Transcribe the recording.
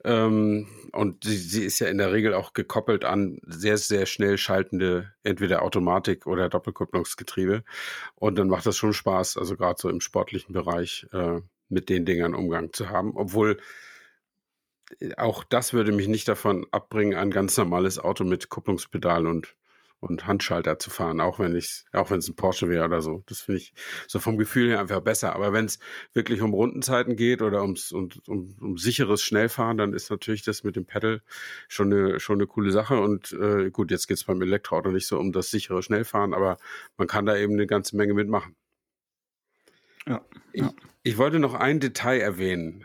Ähm, und sie, sie ist ja in der Regel auch gekoppelt an sehr, sehr schnell schaltende, entweder Automatik- oder Doppelkupplungsgetriebe. Und dann macht das schon Spaß, also gerade so im sportlichen Bereich äh, mit den Dingern Umgang zu haben. Obwohl auch das würde mich nicht davon abbringen ein ganz normales Auto mit Kupplungspedal und und Handschalter zu fahren, auch wenn ich's, auch wenn es ein Porsche wäre oder so, das finde ich so vom Gefühl her einfach besser, aber wenn es wirklich um Rundenzeiten geht oder ums und um, um, um sicheres Schnellfahren, dann ist natürlich das mit dem Pedal schon eine schon eine coole Sache und äh, gut, jetzt geht es beim Elektroauto nicht so um das sichere Schnellfahren, aber man kann da eben eine ganze Menge mitmachen. Ja, ja. Ich, ich wollte noch ein Detail erwähnen,